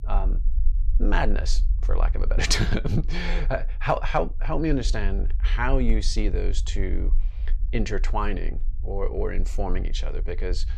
um, madness, for lack of a better term. uh, help, help, help me understand how you see those two intertwining or, or informing each other because